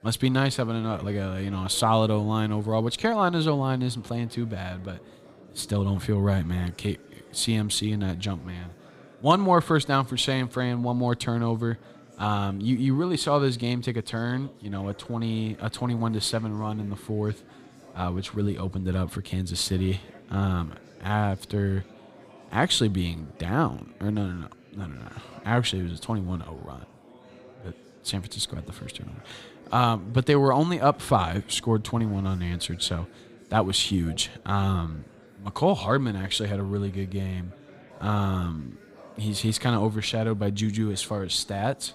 Must be nice having a, like a, you know, a solid O line overall, which Carolina's O line isn't playing too bad, but still do not feel right, man. CMC and that jump, man. One more first down for Shane Fran, One more turnover. Um, you you really saw this game take a turn. You know a twenty a twenty one to seven run in the fourth, uh, which really opened it up for Kansas City um, after actually being down. Or no, no no no no no Actually, it was a 21-0 run, but San Francisco had the first turnover. Um, but they were only up five. Scored twenty one unanswered. So that was huge. McCall um, Hardman actually had a really good game. Um, He's, he's kind of overshadowed by Juju as far as stats.